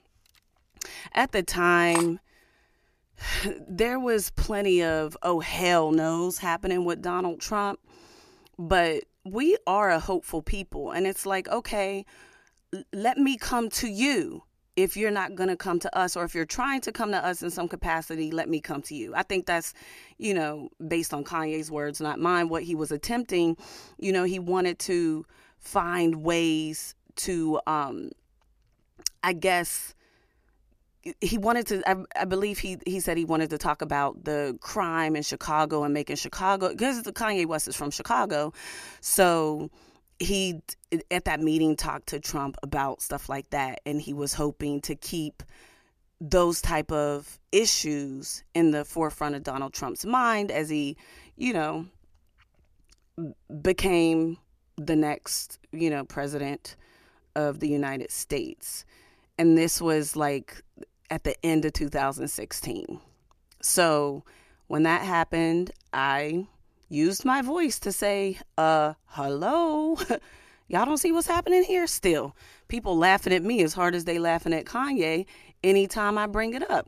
at the time, there was plenty of, oh, hell knows happening with Donald Trump but we are a hopeful people and it's like okay let me come to you if you're not going to come to us or if you're trying to come to us in some capacity let me come to you i think that's you know based on Kanye's words not mine what he was attempting you know he wanted to find ways to um i guess he wanted to I, I believe he he said he wanted to talk about the crime in chicago and making chicago cuz Kanye West is from chicago so he at that meeting talked to Trump about stuff like that and he was hoping to keep those type of issues in the forefront of Donald Trump's mind as he you know became the next you know president of the United States and this was like at the end of 2016. So when that happened, I used my voice to say, uh, hello, y'all don't see what's happening here. Still people laughing at me as hard as they laughing at Kanye. Anytime I bring it up